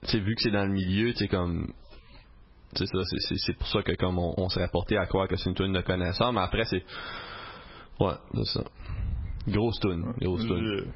c'est vu que c'est dans le milieu tu comme c'est ça c'est, c'est, c'est pour ça que comme on, on se rapportait à croire que c'est une tune de connaisseur mais après c'est ouais c'est ça grosse tune grosse oui, euh,